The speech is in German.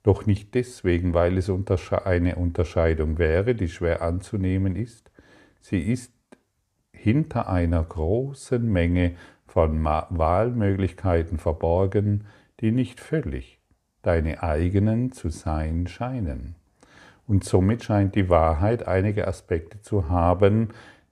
doch nicht deswegen weil es eine unterscheidung wäre die schwer anzunehmen ist sie ist hinter einer großen menge von wahlmöglichkeiten verborgen die nicht völlig deine eigenen zu sein scheinen und somit scheint die Wahrheit einige Aspekte zu haben,